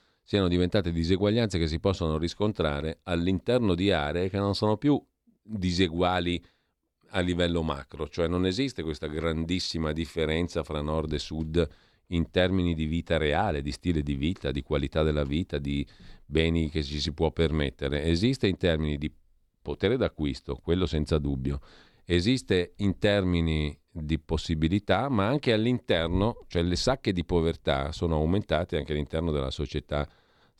siano diventate diseguaglianze che si possono riscontrare all'interno di aree che non sono più diseguali a livello macro, cioè non esiste questa grandissima differenza fra nord e sud in termini di vita reale, di stile di vita, di qualità della vita, di beni che ci si può permettere, esiste in termini di potere d'acquisto, quello senza dubbio, esiste in termini di possibilità, ma anche all'interno, cioè le sacche di povertà sono aumentate anche all'interno della società